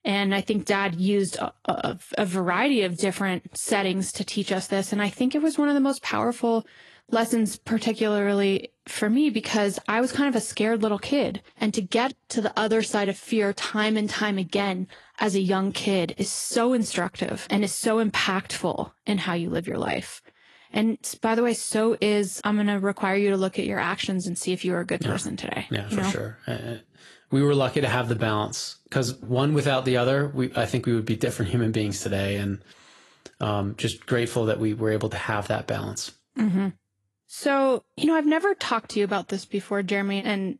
And I think dad used a, a, a variety of different settings to teach us this. And I think it was one of the most powerful lessons, particularly for me, because I was kind of a scared little kid. And to get to the other side of fear time and time again as a young kid is so instructive and is so impactful in how you live your life. And by the way, so is I'm going to require you to look at your actions and see if you are a good yeah. person today. Yeah, for know? sure. We were lucky to have the balance because one without the other, we I think we would be different human beings today. And um, just grateful that we were able to have that balance. Mm-hmm. So you know, I've never talked to you about this before, Jeremy. And